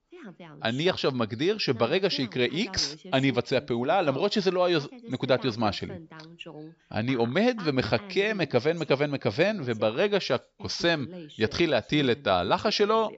אני עכשיו מגדיר שברגע שיקרה X, אני אבצע פעולה, למרות שזה לא נקודת יוזמה שלי. אני עומד ומחכה, מכוון, מכוון, מכוון, וברגע שהקוסם יתחיל להטיל את הלחש שלו,